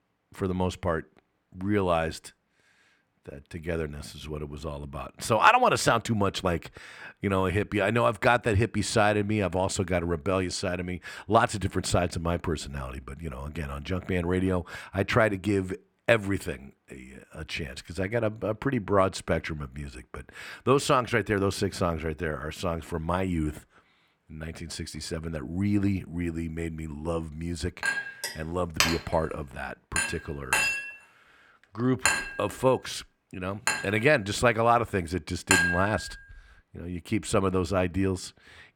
for the most part, realized that togetherness is what it was all about. So I don't want to sound too much like, you know, a hippie. I know I've got that hippie side of me. I've also got a rebellious side of me, lots of different sides of my personality. But, you know, again on Junkman Radio, I try to give Everything a a chance because I got a a pretty broad spectrum of music. But those songs right there, those six songs right there, are songs from my youth in 1967 that really, really made me love music and love to be a part of that particular group of folks, you know. And again, just like a lot of things, it just didn't last. You know, you keep some of those ideals